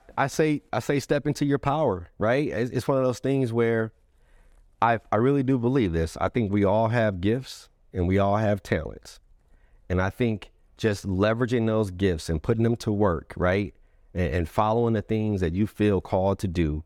I say I say step into your power. Right. It's one of those things where I've, I really do believe this. I think we all have gifts and we all have talents. And I think just leveraging those gifts and putting them to work. Right. And, and following the things that you feel called to do.